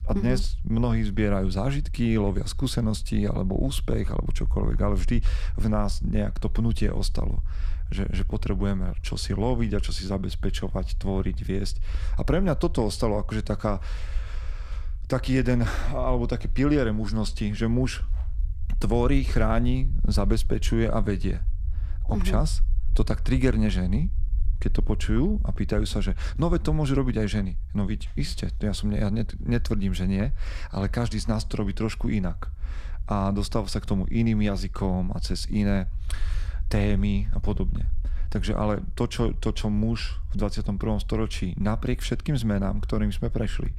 A dnes mm-hmm. mnohí zbierajú zážitky, lovia skúsenosti alebo úspech alebo čokoľvek, ale vždy v nás nejak to pnutie ostalo, že, že potrebujeme čosi loviť a čosi zabezpečovať, tvoriť, viesť. A pre mňa toto ostalo akože taká, taký jeden, alebo také piliere mužnosti, že muž tvorí, chráni, zabezpečuje a vedie. Občas to tak triggerne ženy keď to počujú a pýtajú sa, že nové to môže robiť aj ženy. No viď iste, to ja, som ne, ja netvrdím, že nie, ale každý z nás to robí trošku inak. A dostáva sa k tomu iným jazykom a cez iné témy a podobne. Takže ale to čo, to, čo muž v 21. storočí, napriek všetkým zmenám, ktorým sme prešli,